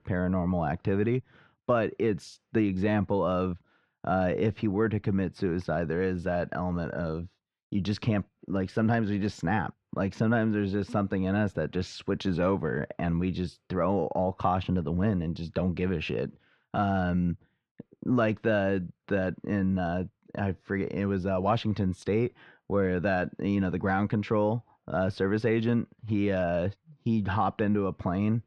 paranormal activity, but it's the example of uh, if he were to commit suicide, there is that element of you just can't, like sometimes we just snap. Like sometimes there's just something in us that just switches over and we just throw all caution to the wind and just don't give a shit. Um, Like the, that in, uh, I forget, it was uh, Washington State. Where that you know the ground control uh, service agent he uh, he hopped into a plane